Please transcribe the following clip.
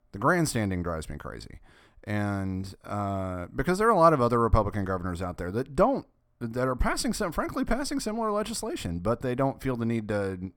the grandstanding drives me crazy and uh, because there are a lot of other republican governors out there that don't that are passing some frankly passing similar legislation but they don't feel the need to